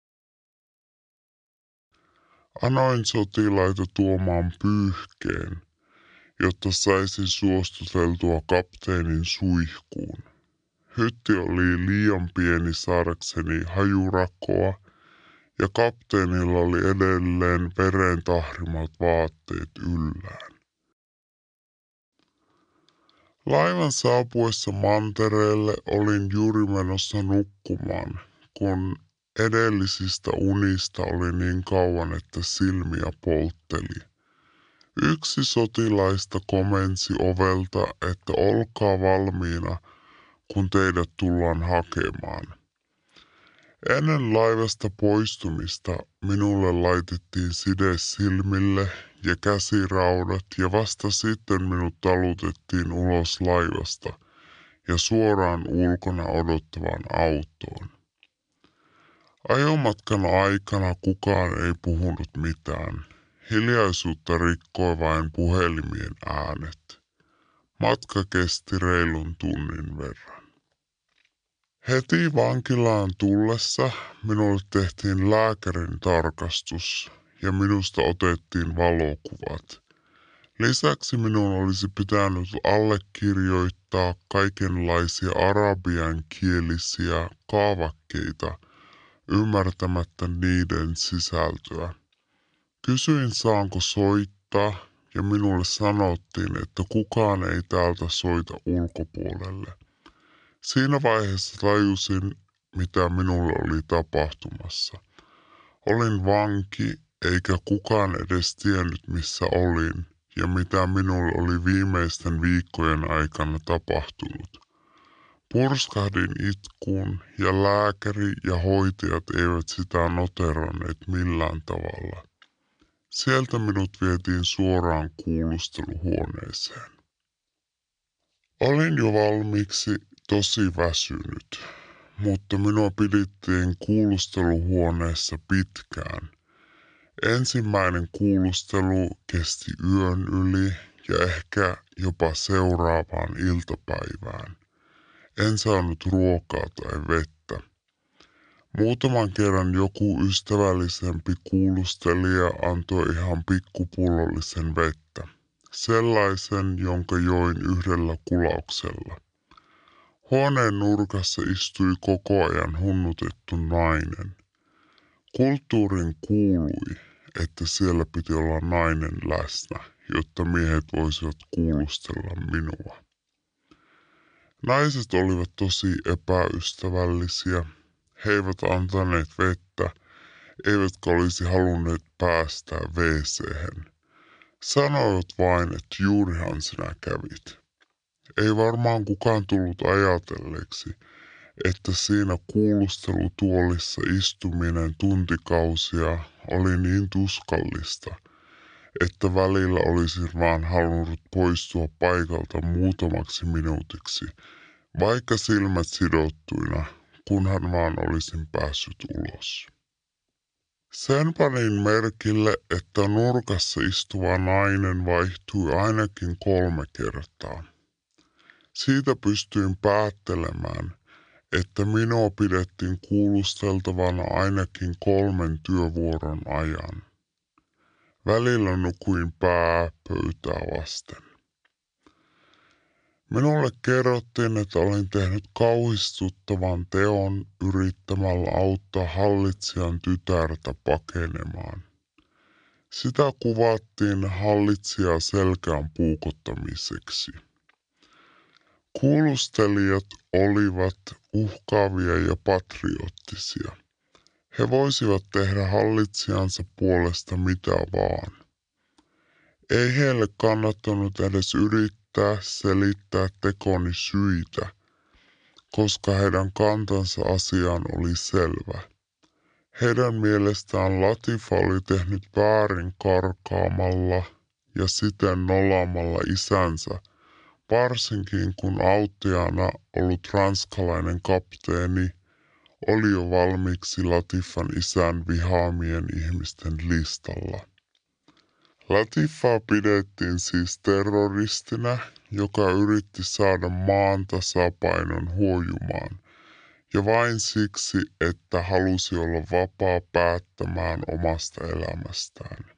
Anoin sotilaita tuomaan pyyhkeen, jotta saisin suostuteltua kapteenin suihkuun. Hytti oli liian pieni saadakseni hajurakoa ja kapteenilla oli edelleen veren tahrimat vaatteet yllään. Laivan saapuessa mantereelle olin juuri menossa nukkumaan, kun edellisistä unista oli niin kauan, että silmiä poltteli. Yksi sotilaista komensi ovelta, että olkaa valmiina, kun teidät tullaan hakemaan. Ennen laivasta poistumista minulle laitettiin side silmille ja käsiraudat ja vasta sitten minut talutettiin ulos laivasta ja suoraan ulkona odottavaan autoon. Ajomatkan aikana kukaan ei puhunut mitään. Hiljaisuutta rikkoi vain puhelimien äänet. Matka kesti reilun tunnin verran. Heti vankilaan tullessa minulle tehtiin lääkärin tarkastus ja minusta otettiin valokuvat – Lisäksi minun olisi pitänyt allekirjoittaa kaikenlaisia arabian kielisiä kaavakkeita, ymmärtämättä niiden sisältöä. Kysyin saanko soittaa ja minulle sanottiin, että kukaan ei täältä soita ulkopuolelle. Siinä vaiheessa tajusin, mitä minulle oli tapahtumassa. Olin vanki eikä kukaan edes tiennyt missä olin ja mitä minulle oli viimeisten viikkojen aikana tapahtunut. Purskahdin itkuun ja lääkäri ja hoitajat eivät sitä noteranneet millään tavalla. Sieltä minut vietiin suoraan kuulusteluhuoneeseen. Olin jo valmiiksi tosi väsynyt, mutta minua pidittiin kuulusteluhuoneessa pitkään. Ensimmäinen kuulustelu kesti yön yli ja ehkä jopa seuraavaan iltapäivään. En saanut ruokaa tai vettä. Muutaman kerran joku ystävällisempi kuulustelija antoi ihan pikkupullollisen vettä. Sellaisen, jonka join yhdellä kulauksella. Huoneen nurkassa istui koko ajan hunnutettu nainen – Kulttuurin kuului, että siellä piti olla nainen läsnä, jotta miehet voisivat kuulustella minua. Naiset olivat tosi epäystävällisiä. He eivät antaneet vettä, eivätkä olisi halunneet päästää wc Sanoivat vain, että juurihan sinä kävit. Ei varmaan kukaan tullut ajatelleeksi, että siinä kuulustelutuolissa istuminen tuntikausia oli niin tuskallista, että välillä olisi vaan halunnut poistua paikalta muutamaksi minuutiksi, vaikka silmät sidottuina, kunhan vaan olisin päässyt ulos. Sen panin merkille, että nurkassa istuva nainen vaihtui ainakin kolme kertaa. Siitä pystyin päättelemään, että minua pidettiin kuulusteltavana ainakin kolmen työvuoron ajan. Välillä nukuin pää pöytää vasten. Minulle kerrottiin, että olin tehnyt kauhistuttavan teon yrittämällä auttaa hallitsijan tytärtä pakenemaan. Sitä kuvattiin hallitsijaa selkään puukottamiseksi. Kuulustelijat olivat uhkaavia ja patriottisia. He voisivat tehdä hallitsijansa puolesta mitä vaan. Ei heille kannattanut edes yrittää selittää tekoni syitä, koska heidän kantansa asiaan oli selvä. Heidän mielestään Latifa oli tehnyt väärin karkaamalla ja siten nolaamalla isänsä, varsinkin kun auttajana ollut ranskalainen kapteeni oli jo valmiiksi Latifan isän vihaamien ihmisten listalla. Latifaa pidettiin siis terroristinä, joka yritti saada maan tasapainon huojumaan ja vain siksi, että halusi olla vapaa päättämään omasta elämästään.